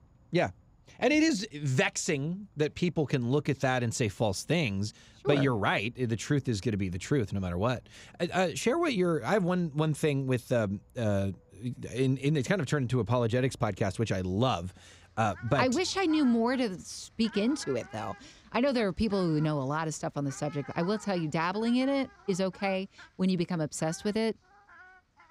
Yeah and it is vexing that people can look at that and say false things sure. but you're right the truth is going to be the truth no matter what uh, share what you're i have one one thing with and um, uh, in, in, it's kind of turned into an apologetics podcast which i love uh but i wish i knew more to speak into it though i know there are people who know a lot of stuff on the subject i will tell you dabbling in it is okay when you become obsessed with it